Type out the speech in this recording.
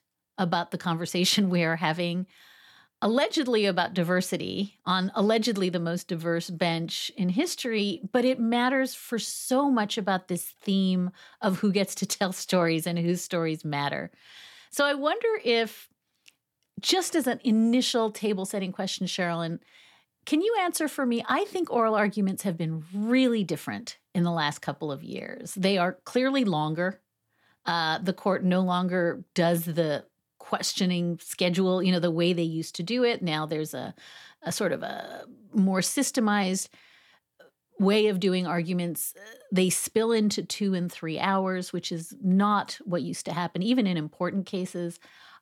about the conversation we are having. Allegedly about diversity on allegedly the most diverse bench in history, but it matters for so much about this theme of who gets to tell stories and whose stories matter. So I wonder if, just as an initial table setting question, Cheryl, can you answer for me? I think oral arguments have been really different in the last couple of years. They are clearly longer. Uh, the court no longer does the Questioning schedule, you know, the way they used to do it. Now there's a, a sort of a more systemized way of doing arguments. They spill into two and three hours, which is not what used to happen, even in important cases.